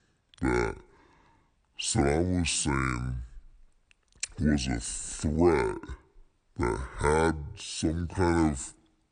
that saddam hussein was a threat that had some kind of